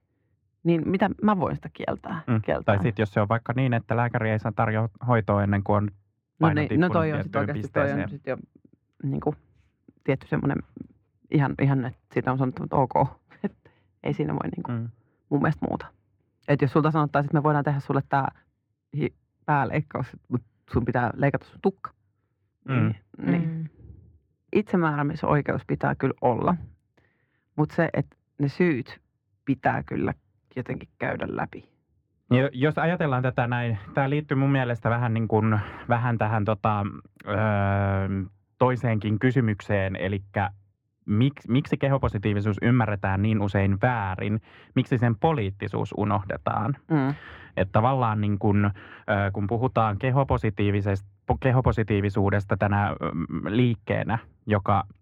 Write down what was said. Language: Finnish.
niin mitä mä voin sitä kieltää? Mm, kieltää? Tai sitten jos se on vaikka niin, että lääkäri ei saa tarjota hoitoa ennen kuin. On no niin, tippunut, no toi on tietysti jo niin kuin, tietty semmoinen ihan, ihan, että siitä on sanottu että ok. Ei siinä voi niinku, mm. mun mielestä muuta. Et jos sulta sanottaisiin, että me voidaan tehdä sulle tämä pääleikkaus, mutta sun pitää leikata sun tukka, mm. niin, niin. Mm. itsemääräämisoikeus pitää kyllä olla. Mutta se, että ne syyt pitää kyllä jotenkin käydä läpi. Niin, jos ajatellaan tätä näin, tämä liittyy mun mielestä vähän, niin kuin, vähän tähän tota, öö, toiseenkin kysymykseen. eli Miksi kehopositiivisuus ymmärretään niin usein väärin? Miksi sen poliittisuus unohdetaan? Mm. Että tavallaan niin kun, kun puhutaan kehopositiivisuudesta tänä liikkeenä, joka,